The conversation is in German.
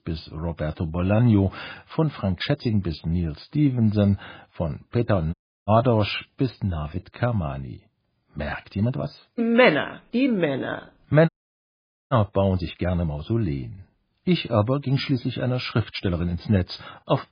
bis Roberto Bolaño, von Frank Schätzing bis Neil Stevenson, von Peter Nadosch bis Navid Karmani. Merkt jemand was? Männer, die Männer. Männer bauen sich gerne Mausoleen. Ich aber ging schließlich einer Schriftstellerin ins Netz, auf